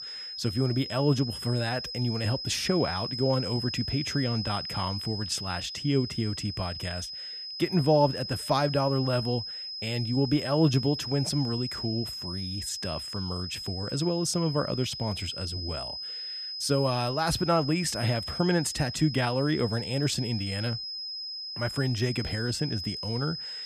so if you want to be eligible for that and you want to help the show out go on over to patreon.com forward slash t-o-t-o-t podcast get involved at the $5 level and you will be eligible to win some really cool free stuff from merge 4 as well as some of our other sponsors as well so, uh, last but not least, I have Permanence Tattoo Gallery over in Anderson, Indiana. My friend Jacob Harrison is the owner